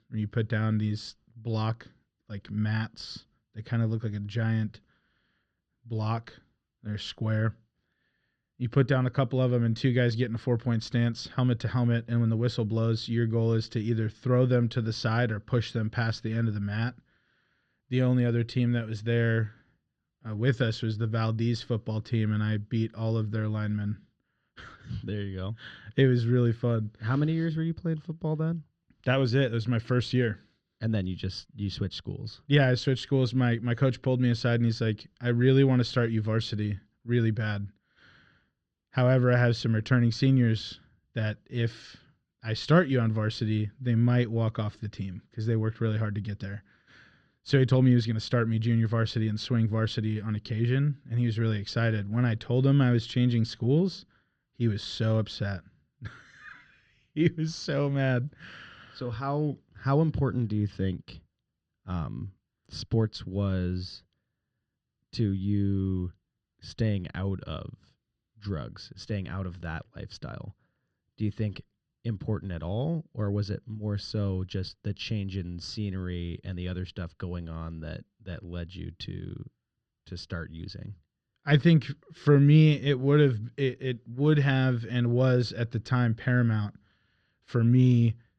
where you put down these block like mats. They kind of look like a giant block, they're square. You put down a couple of them, and two guys get in a four point stance, helmet to helmet. And when the whistle blows, your goal is to either throw them to the side or push them past the end of the mat. The only other team that was there. Uh, with us was the Valdez football team and I beat all of their linemen. There you go. it was really fun. How many years were you playing football then? That was it. It was my first year. And then you just you switched schools. Yeah, I switched schools. My my coach pulled me aside and he's like, I really want to start you varsity really bad. However, I have some returning seniors that if I start you on varsity, they might walk off the team because they worked really hard to get there. So he told me he was going to start me junior varsity and swing varsity on occasion, and he was really excited. When I told him I was changing schools, he was so upset. he was so mad. So how how important do you think um, sports was to you staying out of drugs, staying out of that lifestyle? Do you think? important at all or was it more so just the change in scenery and the other stuff going on that that led you to to start using? I think for me it would have it, it would have and was at the time paramount for me